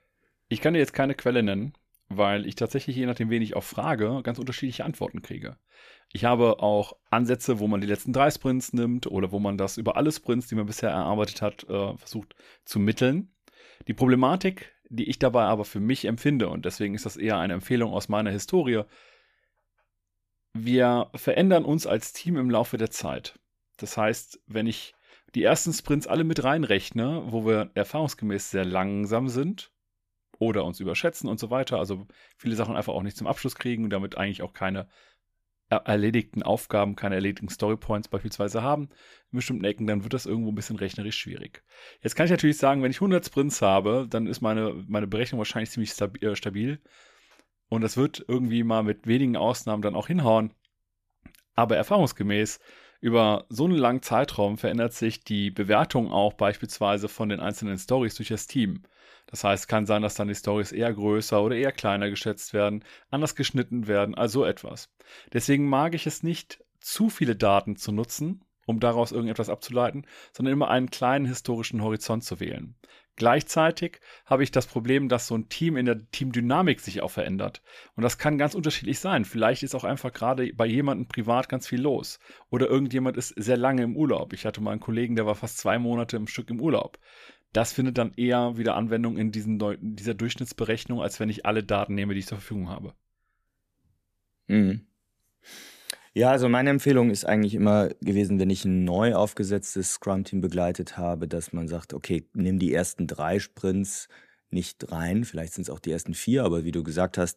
Ich kann dir jetzt keine Quelle nennen. Weil ich tatsächlich, je nachdem, wen ich auf Frage ganz unterschiedliche Antworten kriege. Ich habe auch Ansätze, wo man die letzten drei Sprints nimmt oder wo man das über alle Sprints, die man bisher erarbeitet hat, versucht zu mitteln. Die Problematik, die ich dabei aber für mich empfinde, und deswegen ist das eher eine Empfehlung aus meiner Historie, wir verändern uns als Team im Laufe der Zeit. Das heißt, wenn ich die ersten Sprints alle mit reinrechne, wo wir erfahrungsgemäß sehr langsam sind, oder uns überschätzen und so weiter. Also viele Sachen einfach auch nicht zum Abschluss kriegen. Und damit eigentlich auch keine erledigten Aufgaben, keine erledigten Storypoints beispielsweise haben. In bestimmten Ecken dann wird das irgendwo ein bisschen rechnerisch schwierig. Jetzt kann ich natürlich sagen, wenn ich 100 Sprints habe, dann ist meine, meine Berechnung wahrscheinlich ziemlich stabil, äh, stabil. Und das wird irgendwie mal mit wenigen Ausnahmen dann auch hinhauen. Aber erfahrungsgemäß. Über so einen langen Zeitraum verändert sich die Bewertung auch beispielsweise von den einzelnen Stories durch das Team. Das heißt, kann sein, dass dann die Stories eher größer oder eher kleiner geschätzt werden, anders geschnitten werden, also etwas. Deswegen mag ich es nicht, zu viele Daten zu nutzen, um daraus irgendetwas abzuleiten, sondern immer einen kleinen historischen Horizont zu wählen. Gleichzeitig habe ich das Problem, dass so ein Team in der Teamdynamik sich auch verändert. Und das kann ganz unterschiedlich sein. Vielleicht ist auch einfach gerade bei jemandem privat ganz viel los. Oder irgendjemand ist sehr lange im Urlaub. Ich hatte mal einen Kollegen, der war fast zwei Monate im Stück im Urlaub. Das findet dann eher wieder Anwendung in, diesen Deu- in dieser Durchschnittsberechnung, als wenn ich alle Daten nehme, die ich zur Verfügung habe. Mhm. Ja, also meine Empfehlung ist eigentlich immer gewesen, wenn ich ein neu aufgesetztes Scrum-Team begleitet habe, dass man sagt, okay, nimm die ersten drei Sprints nicht rein, vielleicht sind es auch die ersten vier, aber wie du gesagt hast,